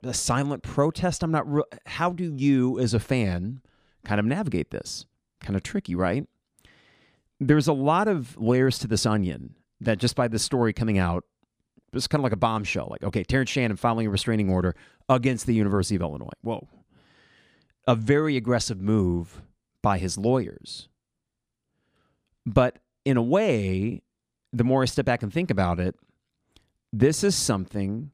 a silent protest. I'm not re- how do you as a fan kind of navigate this? Kind of tricky, right? There's a lot of layers to this onion that just by the story coming out it's kind of like a bombshell. Like, okay, Terrence Shannon filing a restraining order against the University of Illinois. Whoa. A very aggressive move by his lawyers. But in a way, the more I step back and think about it, this is something